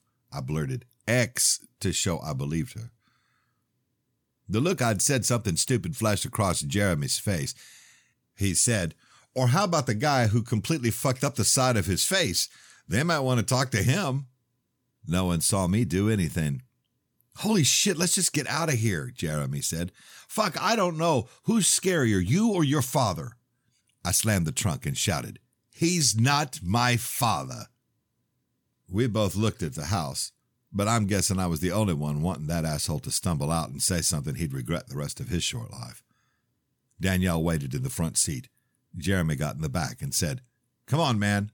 i blurted x to show i believed her. the look i'd said something stupid flashed across jeremy's face he said or how about the guy who completely fucked up the side of his face they might want to talk to him no one saw me do anything holy shit let's just get out of here jeremy said fuck i don't know who's scarier you or your father i slammed the trunk and shouted. He's not my father. We both looked at the house, but I'm guessing I was the only one wanting that asshole to stumble out and say something he'd regret the rest of his short life. Danielle waited in the front seat. Jeremy got in the back and said, Come on, man.